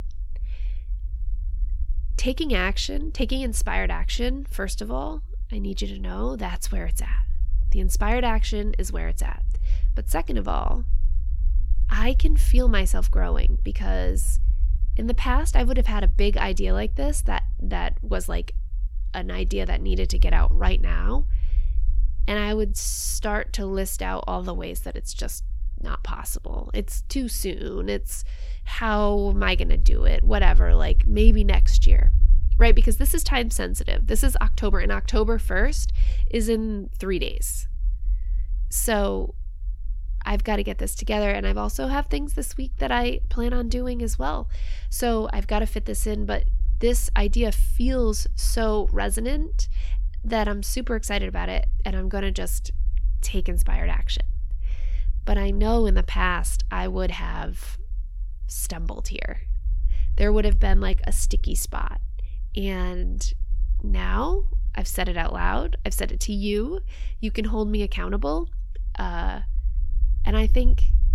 taking action taking inspired action first of all i need you to know that's where it's at the inspired action is where it's at but second of all i can feel myself growing because in the past i would have had a big idea like this that that was like an idea that needed to get out right now and i would start to list out all the ways that it's just not possible. It's too soon. It's how am I going to do it? Whatever. Like maybe next year, right? Because this is time sensitive. This is October, and October 1st is in three days. So I've got to get this together. And I've also have things this week that I plan on doing as well. So I've got to fit this in. But this idea feels so resonant that I'm super excited about it. And I'm going to just take inspired action. But I know in the past I would have stumbled here. There would have been like a sticky spot, and now I've said it out loud. I've said it to you. You can hold me accountable. Uh, and I think